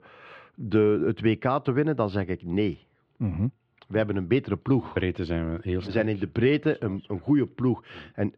de, het WK te winnen? Dan zeg ik nee. Mm-hmm. We hebben een betere ploeg. Zijn we, heel we zijn in de breedte een, een goede ploeg. En